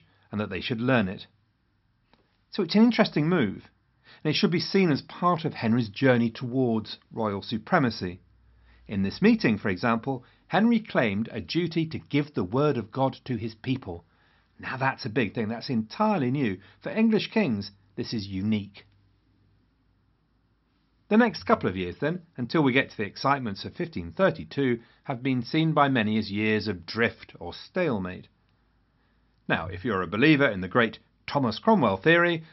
and that they should learn it. So it's an interesting move, and it should be seen as part of Henry's journey towards royal supremacy. In this meeting, for example, Henry claimed a duty to give the word of God to his people. Now that's a big thing, that's entirely new. For English kings, this is unique. The next couple of years, then, until we get to the excitements of 1532, have been seen by many as years of drift or stalemate. Now, if you're a believer in the great Thomas Cromwell theory,